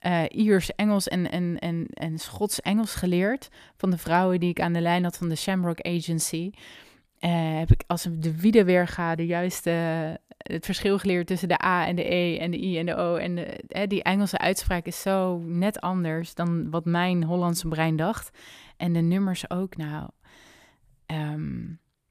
Iers uh, Engels en, en, en, en Schots Engels geleerd... van de vrouwen die ik aan de lijn had van de Shamrock Agency. Uh, heb ik als de wiedewerga de juiste... het verschil geleerd tussen de A en de E en de I en de O. En de, uh, die Engelse uitspraak is zo net anders... dan wat mijn Hollandse brein dacht. En de nummers ook nou. Um,